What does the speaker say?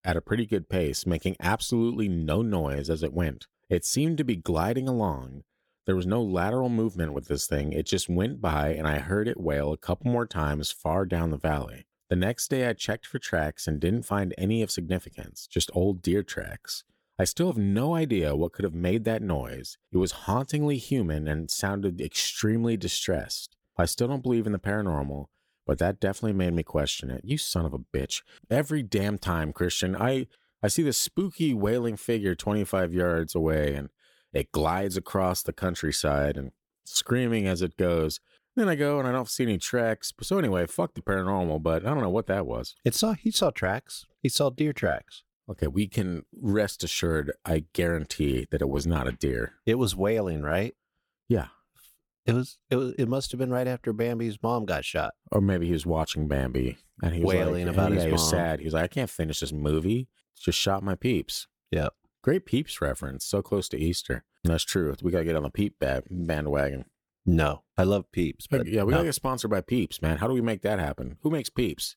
at a pretty good pace, making absolutely no noise as it went. It seemed to be gliding along. There was no lateral movement with this thing, it just went by, and I heard it wail a couple more times far down the valley. The next day, I checked for tracks and didn't find any of significance, just old deer tracks. I still have no idea what could have made that noise. It was hauntingly human and sounded extremely distressed. I still don't believe in the paranormal, but that definitely made me question it. You son of a bitch. Every damn time, Christian, I, I see this spooky wailing figure 25 yards away and it glides across the countryside and screaming as it goes. Then I go and I don't see any tracks. So anyway, fuck the paranormal, but I don't know what that was. It saw, he saw tracks, he saw deer tracks. Okay, we can rest assured. I guarantee that it was not a deer. It was wailing, right? Yeah, it was. It was, It must have been right after Bambi's mom got shot. Or maybe he was watching Bambi and he was wailing like, about and he, his mom. He was mom. sad. He's like, I can't finish this movie. Just shot my peeps. Yeah, great peeps reference. So close to Easter. And that's true. We gotta get on the peep bandwagon. No, I love peeps. But but yeah, we no. gotta get sponsored by peeps, man. How do we make that happen? Who makes peeps?